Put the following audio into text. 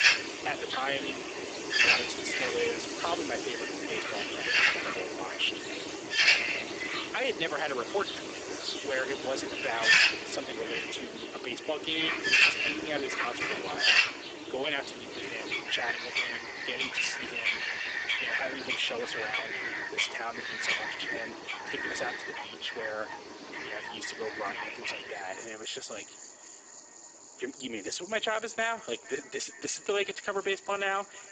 at the time was and still is probably my favorite baseball player that I've ever watched. And I had never had a reporting trip like this where it wasn't about something related to a baseball game. It was just hanging out at his house for a while, going out to eat with him, chatting with him, getting to see him, you know, having him show us around this town that means so much to him, taking us out to the beach where, you know, he used to go running and things like that. And it was just like you mean, this is what my job is now? Like this this is the way I get to cover baseball now?